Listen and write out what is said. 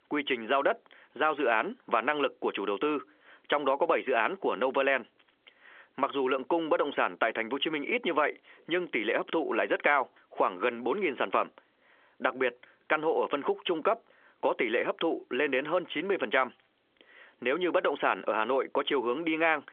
quy trình giao đất, giao dự án và năng lực của chủ đầu tư, trong đó có 7 dự án của Novaland. Mặc dù lượng cung bất động sản tại thành phố Hồ Chí Minh ít như vậy, nhưng tỷ lệ hấp thụ lại rất cao, khoảng gần 4.000 sản phẩm. Đặc biệt, căn hộ ở phân khúc trung cấp có tỷ lệ hấp thụ lên đến hơn 90%. Nếu như bất động sản ở Hà Nội có chiều hướng đi ngang